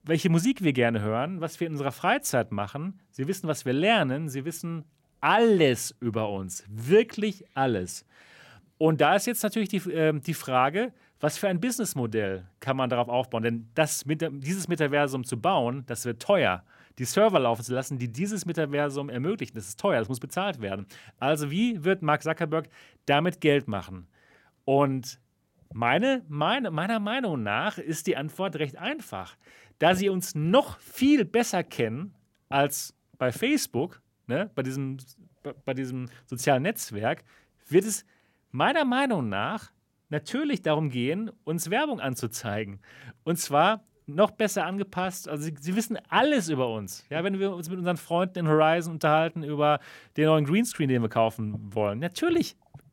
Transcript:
welche Musik wir gerne hören, was wir in unserer Freizeit machen. Sie wissen, was wir lernen. Sie wissen alles über uns. Wirklich alles. Und da ist jetzt natürlich die, äh, die Frage, was für ein Businessmodell kann man darauf aufbauen? Denn das, dieses Metaversum zu bauen, das wird teuer. Die Server laufen zu lassen, die dieses Metaversum ermöglichen, das ist teuer. Das muss bezahlt werden. Also wie wird Mark Zuckerberg damit Geld machen? Und meine, meine, meiner Meinung nach ist die Antwort recht einfach. Da sie uns noch viel besser kennen als bei Facebook, ne, bei, diesem, bei diesem sozialen Netzwerk, wird es meiner Meinung nach natürlich darum gehen, uns Werbung anzuzeigen. Und zwar noch besser angepasst. Also sie, sie wissen alles über uns. Ja, wenn wir uns mit unseren Freunden in Horizon unterhalten über den neuen Greenscreen, den wir kaufen wollen, natürlich